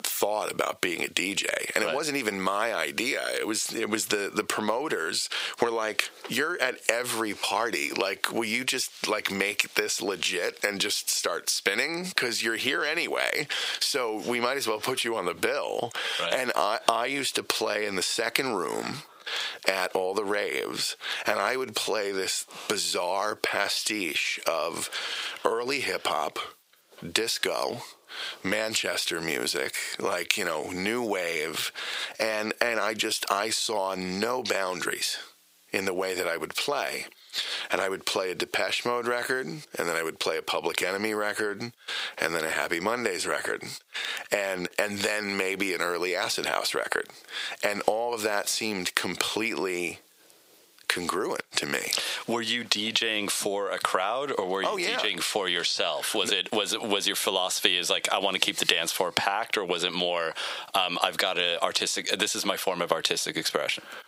thought about being a DJ and right. it wasn't even my idea it was it was the the promoters were like you're at every party like will you just like make this legit and just start spinning cuz you're here anyway so we might as well put you on the bill right. and i i used to play in the second room at all the raves and i would play this bizarre pastiche of early hip hop disco Manchester music like you know new wave and and I just I saw no boundaries in the way that I would play and I would play a Depeche Mode record and then I would play a Public Enemy record and then a Happy Mondays record and and then maybe an early acid house record and all of that seemed completely congruent to me. Were you DJing for a crowd or were you oh, yeah. DJing for yourself? Was no. it, was it, was your philosophy is like, I want to keep the dance floor packed or was it more, um, I've got a artistic, this is my form of artistic expression.